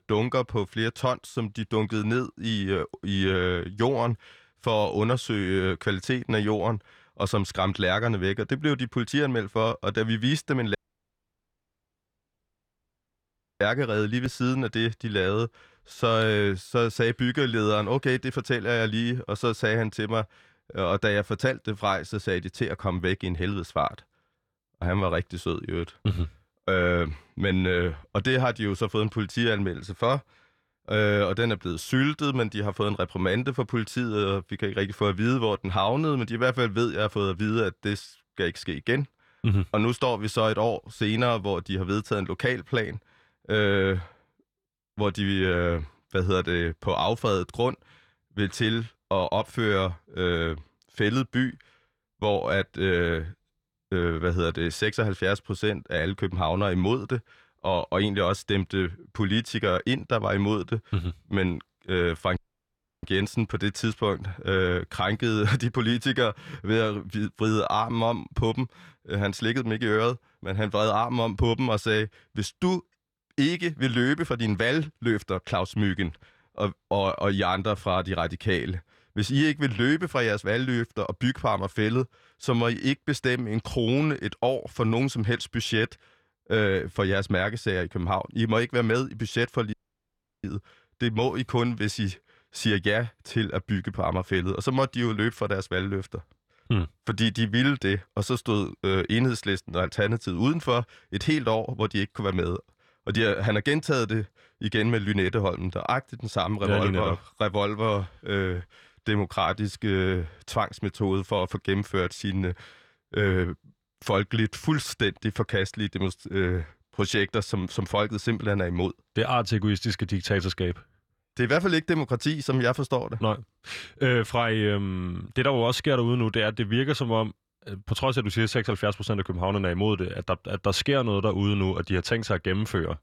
dunker på flere tons, som de dunkede ned i, øh, i øh, jorden for at undersøge kvaliteten af jorden, og som skræmte lærkerne væk. Og det blev de politianmeldt for. Og da vi viste dem en lærkerede lige ved siden af det, de lavede, så, øh, så sagde byggelederen okay, det fortæller jeg lige. Og så sagde han til mig, øh, og da jeg fortalte det fra så sagde de til at komme væk i en helvedes fart. Og han var rigtig sød i øvrigt. Mm-hmm. Øh, men, øh, og det har de jo så fået en politianmeldelse for. Øh, og den er blevet syltet, men de har fået en reprimande fra politiet. Og vi kan ikke rigtig få at vide, hvor den havnede. Men de i hvert fald ved jeg, at har fået at vide, at det skal ikke ske igen. Mm-hmm. Og nu står vi så et år senere, hvor de har vedtaget en lokalplan, øh, hvor de vil, øh, hvad hedder det, på affredet grund, vil til at opføre øh, fældet by, hvor at. Øh, Øh, hvad hedder det? 76 procent af alle københavnere imod det, og, og egentlig også stemte politikere ind, der var imod det. Mm-hmm. Men øh, Frank Jensen på det tidspunkt øh, krænkede de politikere ved at v- vride armen om på dem. Øh, han slikkede dem ikke i øret, men han vrede armen om på dem og sagde, hvis du ikke vil løbe for din valg, løfter Claus Myggen og, og, og, og i andre fra de radikale. Hvis I ikke vil løbe fra jeres valgløfter og bygge på fældet, så må I ikke bestemme en krone et år for nogen som helst budget øh, for jeres mærkesager i København. I må ikke være med i livet. Det må I kun, hvis I siger ja til at bygge på arm Og så må de jo løbe fra deres valgløfter. Hmm. Fordi de ville det, og så stod øh, enhedslisten og alternativet udenfor et helt år, hvor de ikke kunne være med. Og de har, han har gentaget det igen med Lynette der agte den samme revolver... Ja, demokratiske øh, tvangsmetode for at få gennemført sine øh, folkeligt fuldstændig forkastelige demost- øh, projekter, som, som folket simpelthen er imod. Det er egoistiske diktatorskab. Det er i hvert fald ikke demokrati, som jeg forstår det. Nej. Øh, Frej, øh, det der jo også sker derude nu, det er, at det virker som om, øh, på trods af at du siger, at 76 procent af københavnerne er imod det, at der, at der sker noget derude nu, at de har tænkt sig at gennemføre.